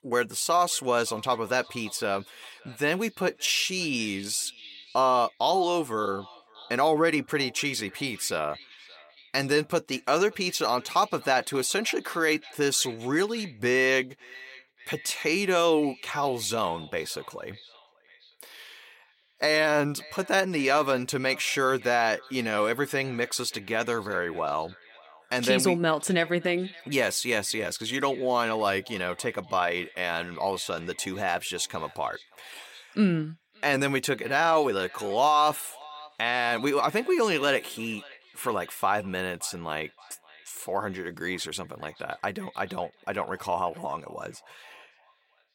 where the sauce was on top of that pizza then we put cheese uh, all over an already pretty cheesy pizza, and then put the other pizza on top of that to essentially create this really big potato calzone, basically. And put that in the oven to make sure that, you know, everything mixes together very well. And we'll melts and everything. Yes, yes, yes. Because you don't want to like, you know, take a bite and all of a sudden the two halves just come apart. Mm. And then we took it out, we let it cool off. And we I think we only let it heat for like five minutes and like four hundred degrees or something like that. I don't I don't I don't recall how long it was.